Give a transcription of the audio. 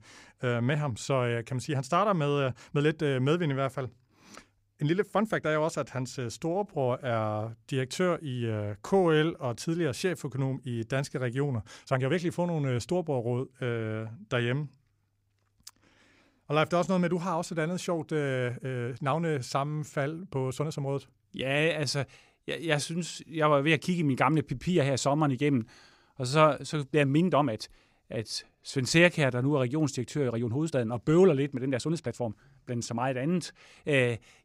med ham. Så øh, kan man sige, at han starter med øh, med lidt øh, medvind i hvert fald. En lille fun fact er jo også, at hans storebror er direktør i øh, KL og tidligere cheføkonom i danske regioner. Så han kan jo virkelig få nogle øh, storebrorråd øh, derhjemme. Og Leif, der er også noget med, at du har også et andet sjovt øh, øh, sammenfald på sundhedsområdet. Ja, altså... Jeg, jeg, synes, jeg var ved at kigge i mine gamle papirer her sommeren igennem, og så, så blev jeg mindet om, at, at Svend Serker, der nu er regionsdirektør i Region Hovedstaden, og bøvler lidt med den der sundhedsplatform, blandt så meget andet, øh,